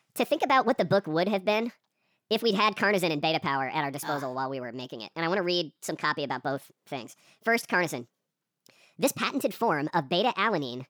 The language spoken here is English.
to think about what the book would have been if we'd had Carnison and Beta Power at our disposal oh. while we were making it. And I want to read some copy about both things. First, Carnison. This patented form of beta alanine